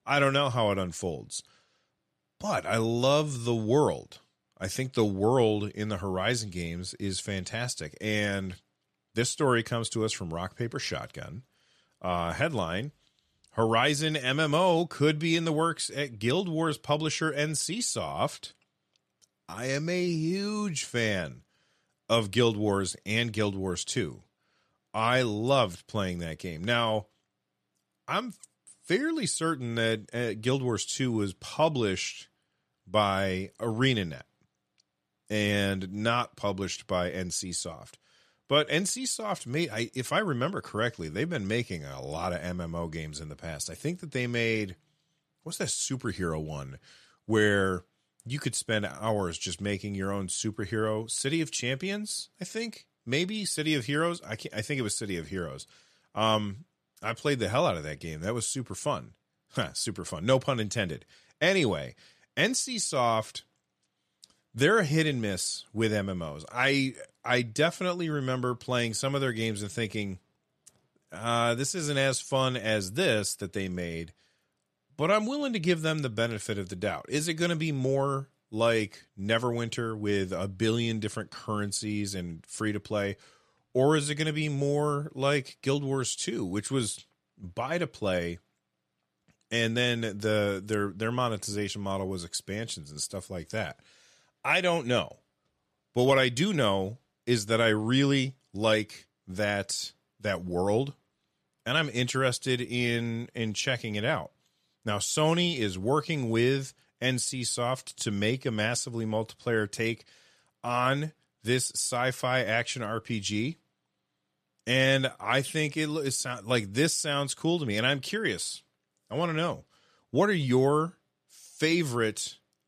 I don't know how it unfolds, but I love the world i think the world in the horizon games is fantastic. and this story comes to us from rock paper shotgun uh, headline. horizon mmo could be in the works at guild wars publisher ncsoft. i am a huge fan of guild wars and guild wars 2. i loved playing that game. now, i'm fairly certain that uh, guild wars 2 was published by arenanet and not published by NCsoft. But NCsoft made I if I remember correctly, they've been making a lot of MMO games in the past. I think that they made what's that superhero one where you could spend hours just making your own superhero. City of Champions, I think. Maybe City of Heroes? I can't, I think it was City of Heroes. Um, I played the hell out of that game. That was super fun. super fun. No pun intended. Anyway, NCsoft they're a hit and miss with MMOs. I I definitely remember playing some of their games and thinking, uh, "This isn't as fun as this that they made." But I'm willing to give them the benefit of the doubt. Is it going to be more like Neverwinter with a billion different currencies and free to play, or is it going to be more like Guild Wars Two, which was buy to play, and then the their their monetization model was expansions and stuff like that. I don't know. But what I do know is that I really like that that world and I'm interested in in checking it out. Now Sony is working with NCSoft to make a massively multiplayer take on this sci-fi action RPG and I think it, it sound, like this sounds cool to me and I'm curious. I want to know. What are your